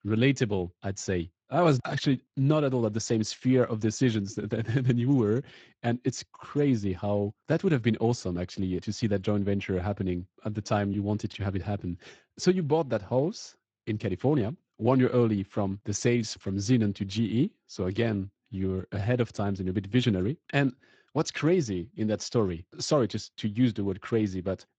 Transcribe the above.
relatable, I'd say. I was actually not at all at the same sphere of decisions than that, that you were. And it's crazy how that would have been awesome, actually, to see that joint venture happening at the time you wanted to have it happen. So you bought that house in California, one year early from the sales from Zenon to GE. So again, you're ahead of times and you're a bit visionary. And what's crazy in that story, sorry, just to use the word crazy, but